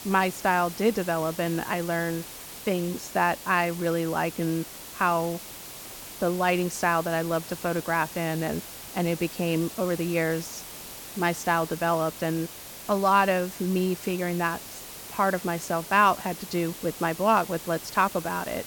my style did develop and I learned things that I really like and how the lighting style that I love to photograph in and and it became over the years my style developed and a lot of me figuring that part of myself out had to do with my blog, with Let's Talk About It.